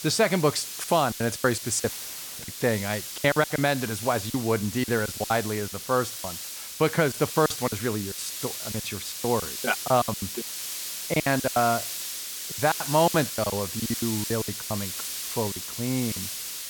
The second book's fun and it's a very specific thing. I can't recommend it as as you wouldn't either as widely as the first one, because the first one is really your story. I mean, it's your story, yeah. um, and uh, that moment though of you really coming fully clean